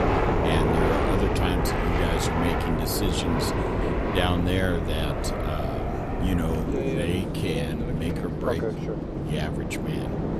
and there are other times that you guys are making decisions down there that um, you know they can make or break the average man